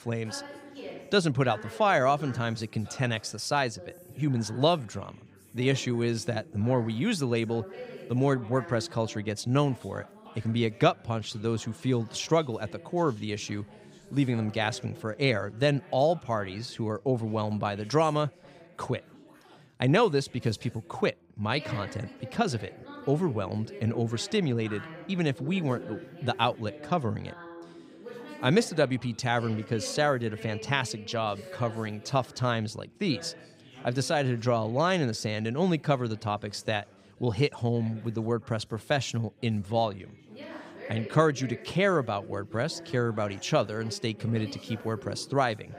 flames doesn't put out the fire. Oftentimes it can 10x the size of it. Humans love drama. The issue is that the more we use the label, the more WordPress culture gets known for it. It can be a gut punch to those who feel the struggle at the core of the issue, leaving them gasping for air. Then all parties who are overwhelmed by the drama quit. I know this because people quit my content because of it, overwhelmed and overstimulated, even if we weren't the outlet covering it. I miss the WP Tavern because Sarah did a fantastic job covering tough times like these. I've decided to draw a line in the sand and only cover the topics that will hit home with the WordPress professional in volume. I encourage you to care about WordPress, care about each other and stay committed to keep WordPress thriving.